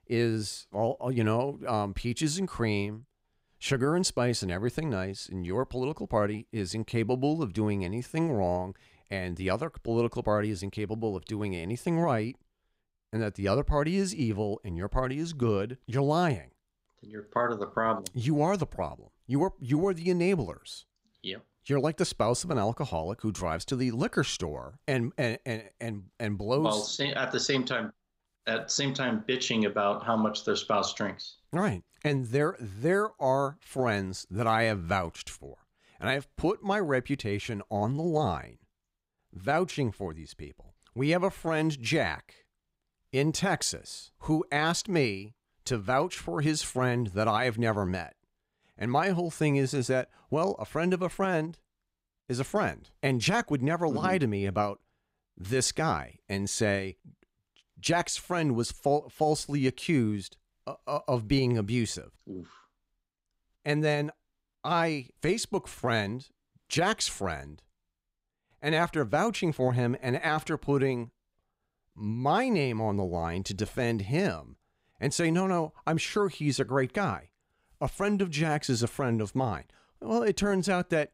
is all you know um, peaches and cream sugar and spice and everything nice and your political party is incapable of doing anything wrong and the other political party is incapable of doing anything right and that the other party is evil and your party is good you're lying you're part of the problem you are the problem you are you are the enablers yeah you're like the spouse of an alcoholic who drives to the liquor store and and and and blows While at the same time at the same time bitching about how much their spouse drinks All right and there there are friends that I have vouched for and I have put my reputation on the line vouching for these people We have a friend Jack in Texas who asked me, to vouch for his friend that I've never met. And my whole thing is is that well, a friend of a friend is a friend. And Jack would never mm-hmm. lie to me about this guy and say Jack's friend was fal- falsely accused of being abusive. Oof. And then I Facebook friend Jack's friend and after vouching for him and after putting my name on the line to defend him and say no, no. I'm sure he's a great guy. A friend of Jack's is a friend of mine. Well, it turns out that